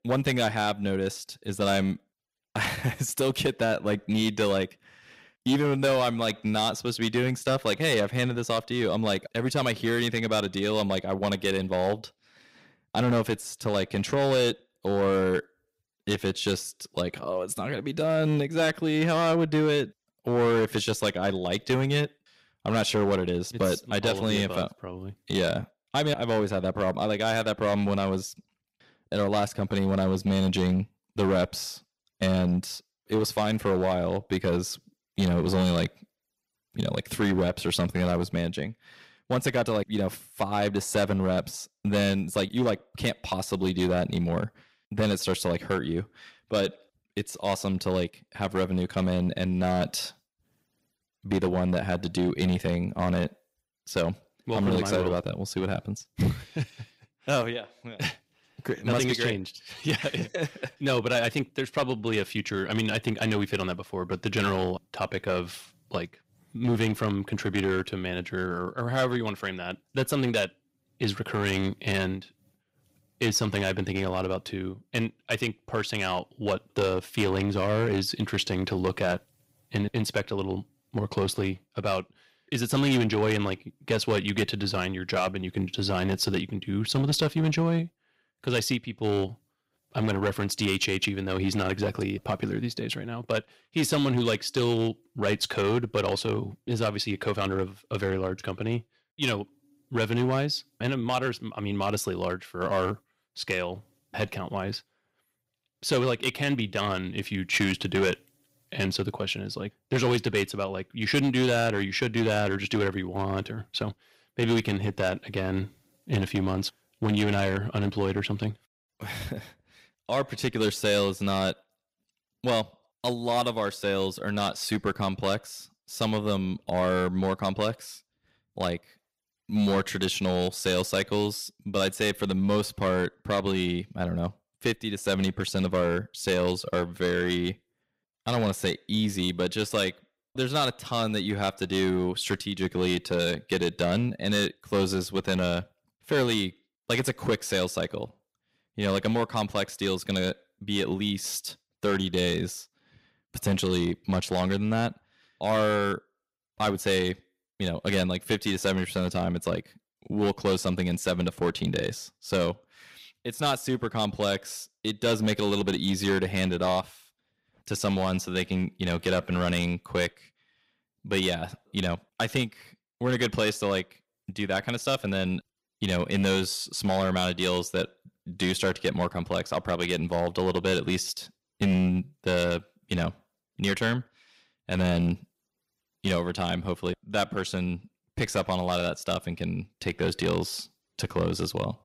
one thing I have noticed is that i'm I still get that like need to like even though I'm like not supposed to be doing stuff like, hey, I've handed this off to you, I'm like every time I hear anything about a deal, I'm like, I want to get involved, I don't know if it's to like control it or if it's just like oh it's not going to be done exactly how i would do it or if it's just like i like doing it i'm not sure what it is it's but all i definitely have probably yeah i mean i've always had that problem I, like i had that problem when i was at our last company when i was managing the reps and it was fine for a while because you know it was only like you know like 3 reps or something that i was managing once it got to like you know 5 to 7 reps then it's like you like can't possibly do that anymore Then it starts to like hurt you. But it's awesome to like have revenue come in and not be the one that had to do anything on it. So I'm really excited about that. We'll see what happens. Oh, yeah. Yeah. Great. Nothing Nothing has changed. Yeah. Yeah. No, but I I think there's probably a future. I mean, I think I know we've hit on that before, but the general topic of like moving from contributor to manager or, or however you want to frame that, that's something that is recurring and is something I've been thinking a lot about too and I think parsing out what the feelings are is interesting to look at and inspect a little more closely about is it something you enjoy and like guess what you get to design your job and you can design it so that you can do some of the stuff you enjoy because I see people I'm going to reference DHH even though he's not exactly popular these days right now but he's someone who like still writes code but also is obviously a co-founder of a very large company you know revenue wise and a modest I mean modestly large for our Scale headcount wise. So, like, it can be done if you choose to do it. And so, the question is like, there's always debates about like, you shouldn't do that or you should do that or just do whatever you want. Or so, maybe we can hit that again in a few months when you and I are unemployed or something. our particular sale is not, well, a lot of our sales are not super complex. Some of them are more complex, like, more traditional sales cycles. But I'd say for the most part, probably, I don't know, fifty to seventy percent of our sales are very I don't want to say easy, but just like there's not a ton that you have to do strategically to get it done. And it closes within a fairly like it's a quick sales cycle. You know, like a more complex deal is gonna be at least 30 days, potentially much longer than that. Our I would say you know again like 50 to 70% of the time it's like we'll close something in 7 to 14 days. So it's not super complex. It does make it a little bit easier to hand it off to someone so they can, you know, get up and running quick. But yeah, you know, I think we're in a good place to like do that kind of stuff and then, you know, in those smaller amount of deals that do start to get more complex, I'll probably get involved a little bit at least in the, you know, near term. And then you know over time hopefully that person picks up on a lot of that stuff and can take those deals to close as well.